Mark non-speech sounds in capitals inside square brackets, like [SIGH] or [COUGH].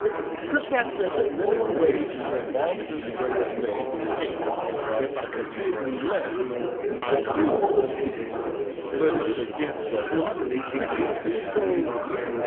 Chris Rock said that minimum wage is your boss's way of saying, "Hey, if I could pay you less, I would." [LAUGHS] But it's against the law. [LAUGHS] so